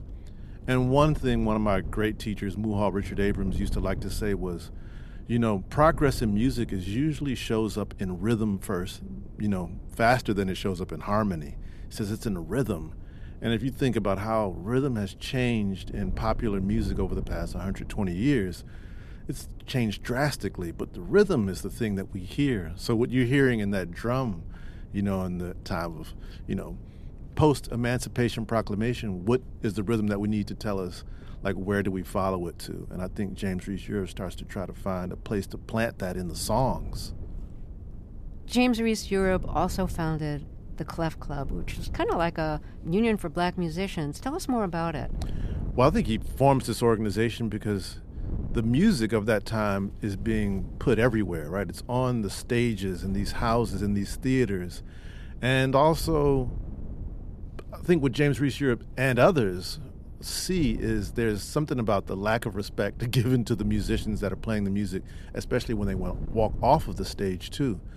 And one thing, one of my great teachers, Muhal Richard Abrams, used to like to say was, you know, progress in music is usually shows up in rhythm first, you know, faster than it shows up in harmony. He says it's in the rhythm, and if you think about how rhythm has changed in popular music over the past 120 years, it's changed drastically. But the rhythm is the thing that we hear. So what you're hearing in that drum, you know, in the time of, you know post-emancipation proclamation, what is the rhythm that we need to tell us? like, where do we follow it to? and i think james reese europe starts to try to find a place to plant that in the songs. james reese europe also founded the clef club, which is kind of like a union for black musicians. tell us more about it. well, i think he forms this organization because the music of that time is being put everywhere, right? it's on the stages and these houses and these theaters. and also, I think what James Reese Europe and others see is there's something about the lack of respect given to the musicians that are playing the music, especially when they want to walk off of the stage, too.